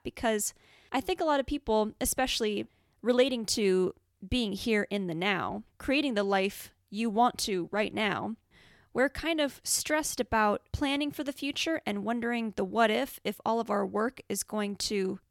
because I think a lot of people, especially relating to being here in the now, creating the life you want to right now, we're kind of stressed about planning for the future and wondering the what if, if all of our work is going to